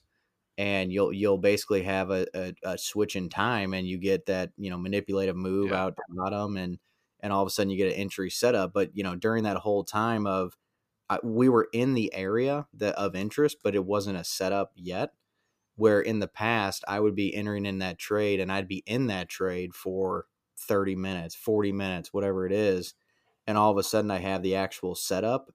and you'll you'll basically have a, a, a switch in time, and you get that you know manipulative move yeah. out to the bottom, and and all of a sudden you get an entry setup. But you know during that whole time of I, we were in the area that, of interest, but it wasn't a setup yet. Where in the past I would be entering in that trade, and I'd be in that trade for. 30 minutes 40 minutes whatever it is and all of a sudden i have the actual setup